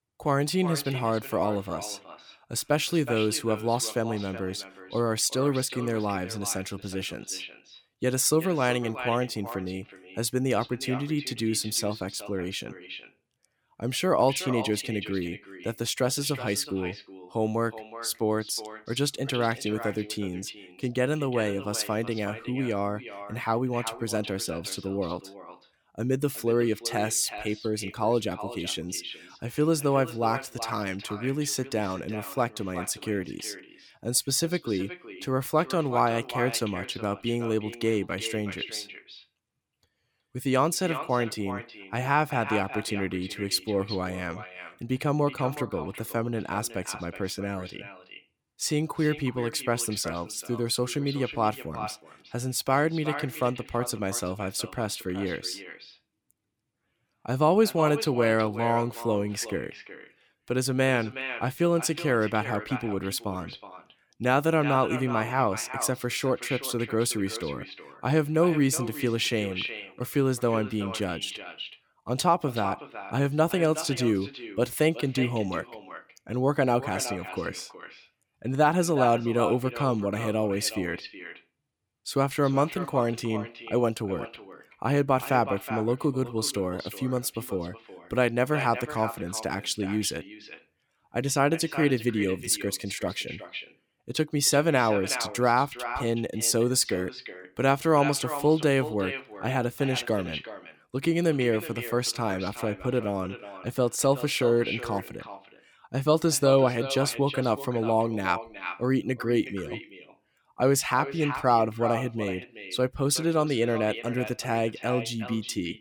Quarantine has been hard for all of us, especially those who have lost family members or are still risking their lives in essential positions. Yet a silver lining in quarantine for me has been the opportunity to do some self exploration. I'm sure all teenagers can agree that the stresses of high school, homework, sports, or just interacting with other teens can get in the way of us finding out who we are and how we want to present ourselves to the world. Amid the flurry of tests, papers, and college applications, I feel as though I've lacked the time to really sit down and reflect on my insecurities, and specifically, to reflect on why I cared so much about being labeled gay by strangers. With the onset of quarantine, I have had the opportunity to explore who I am and become more comfortable with the feminine aspects of my personality. Seeing queer people express themselves through their social media platforms has inspired me to confront the parts of myself I've suppressed for years. I've always wanted to wear a long, flowing skirt. But as a man, I feel insecure about how people would respond. Now that I'm not leaving my house except for short trips to the grocery store, I have no reason to feel ashamed or feel as though I'm being judged. On top of that, I have nothing else to do but think and do homework. And work on outcasting, of course. And that has allowed me to overcome what I had always feared. So after a month in quarantine, I went to work i had bought fabric from a local goodwill store a few months before but i had never had the confidence to actually use it. i decided to create a video of the skirt's construction it took me seven hours to draft pin and sew the skirt but after almost a full day of work i had a finished garment looking in the mirror for the first time after i put it on i felt self assured and confident i felt as though i had just woken up from a long nap or eaten a great meal i was happy and proud of what i had made. So, I posted it on the internet under the tag LGBT.